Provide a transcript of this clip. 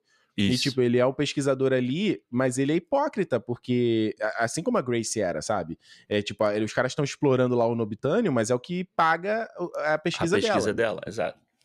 Isso. E tipo, ele é o um pesquisador ali, mas ele é hipócrita, porque assim como a Grace era, sabe? É, tipo, Os caras estão explorando lá o Nobitânio, mas é o que paga a pesquisa dela. É a pesquisa dela, dela exato.